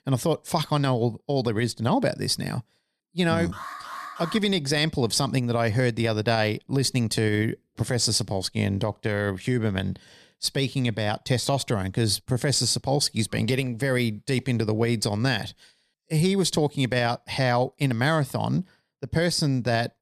and I thought fuck I know all, all there is to know about this now you know mm. I'll give you an example of something that I heard the other day listening to Professor Sapolsky and Dr. Huberman speaking about testosterone, because Professor Sapolsky's been getting very deep into the weeds on that. He was talking about how, in a marathon, the person that